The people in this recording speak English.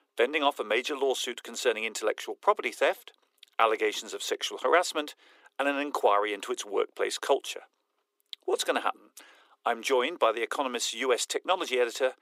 bending off a major lawsuit concerning intellectual property theft, allegations of sexual harassment, and an inquiry into its workplace culture. What's going to happen? I'm joined by The Economist's US technology editor,